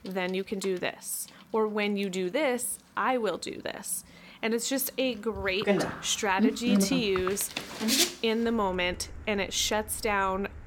then you can do this. Or when you do this, I will do this. And it's just a great strategy to use in the moment, and it shuts down